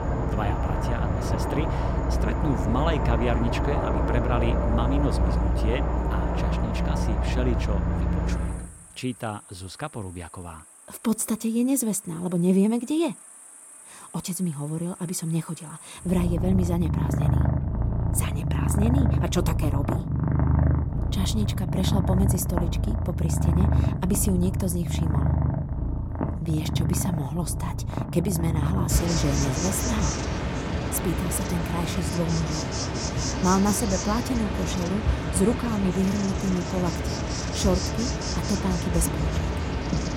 dvaja bratia a dve sestry, stretnú v malej kaviarničke, aby prebrali mamino zmiznutie a čašnička si všeličo vypočuje. Číta Zuzka Porubiaková. V podstate je nezvestná, lebo nevieme, kde je. Otec mi hovoril, aby som nechodila. Vraj je veľmi zanepráznený. Zanepráznený? A čo také robí? Čašnička prešla pomedzi stoličky, po pristene, aby si ju niekto z nich všimol. Vieš, čo by sa mohlo stať, keby sme nahlásili, že je nezvestná? Spýtal sa ten krajší z dvoch mužov. Mal na sebe plátenú košelu s rukávmi vyhrnutými po lakte, šortky a topánky bez ponožiek.